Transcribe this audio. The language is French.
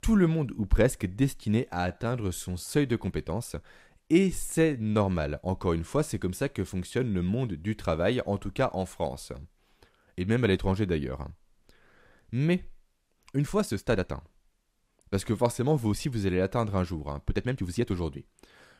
Tout le monde ou presque est destiné à atteindre son seuil de compétence. Et c'est normal. Encore une fois, c'est comme ça que fonctionne le monde du travail, en tout cas en France. Et même à l'étranger d'ailleurs. Mais une fois ce stade atteint, parce que forcément, vous aussi, vous allez l'atteindre un jour, hein. peut-être même que vous y êtes aujourd'hui.